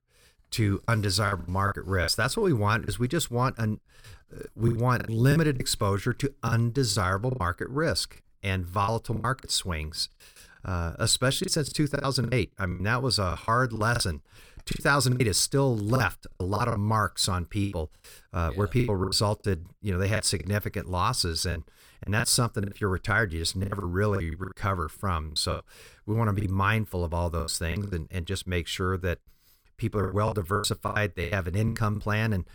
to undesirable market risk that's what we want is we just want an, uh, we want limited exposure to undesirable market risk and volatile market swings uh, especially since 2008 i mean that was a hard lesson 2008 has still left a lot of marks on people uh, yeah. where people resulted you know they had significant losses and and that's something if you're retired, you just never really recover from. So we want to be mindful of all those things and, and just make sure that people are well diversified. They have an income plan. And